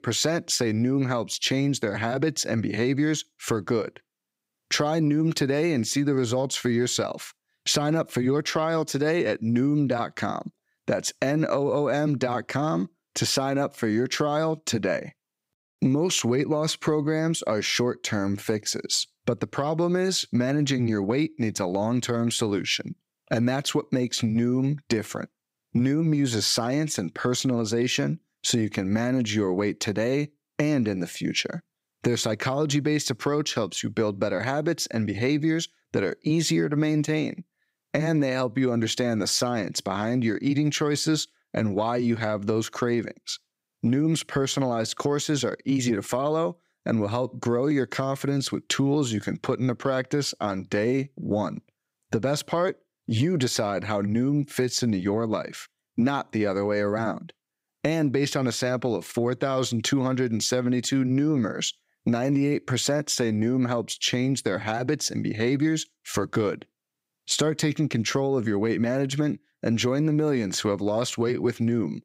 98% say Noom helps change their habits and behaviors for good. Try Noom today and see the results for yourself. Sign up for your trial today at Noom.com. That's N O O M.com to sign up for your trial today. Most weight loss programs are short term fixes. But the problem is, managing your weight needs a long term solution. And that's what makes Noom different. Noom uses science and personalization so you can manage your weight today and in the future. Their psychology based approach helps you build better habits and behaviors that are easier to maintain. And they help you understand the science behind your eating choices and why you have those cravings. Noom's personalized courses are easy to follow and will help grow your confidence with tools you can put into practice on day 1. The best part? You decide how Noom fits into your life, not the other way around. And based on a sample of 4272 noomers, 98% say Noom helps change their habits and behaviors for good. Start taking control of your weight management and join the millions who have lost weight with Noom.